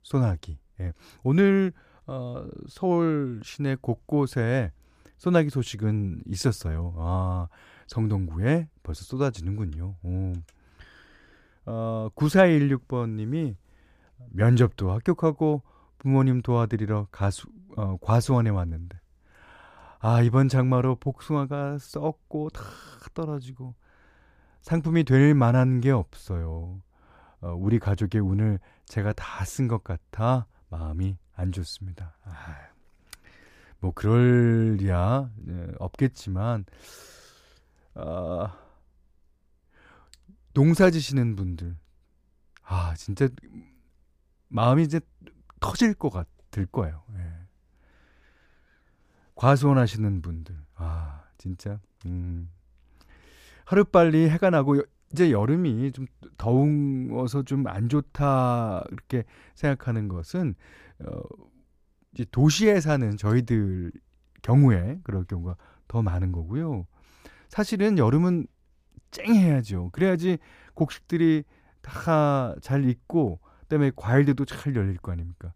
소나기. 예. 오늘 어, 서울 시내 곳곳에 소나기 소식은 있었어요. 아, 성동구에 벌써 쏟아지는군요. 오. 아, 9416번 님이 면접도 합격하고 부모님 도와드리러 가수, 어, 과수원에 왔는데 아 이번 장마로 복숭아가 썩고 다 떨어지고 상품이 될 만한 게 없어요. 어, 우리 가족의 운을 제가 다쓴것 같아 마음이 안 좋습니다. 아, 뭐 그럴리야 없겠지만 아, 농사지시는 분들 아 진짜... 마음이 이제 커질 것 같을 거예요 예과수원하시는 분들 아 진짜 음 하루빨리 해가 나고 여, 이제 여름이 좀 더운 어서 좀안 좋다 이렇게 생각하는 것은 어 이제 도시에 사는 저희들 경우에 그럴 경우가 더 많은 거고요 사실은 여름은 쨍해야죠 그래야지 곡식들이 다잘 익고 내에 과일도 들잘 열릴 거 아닙니까?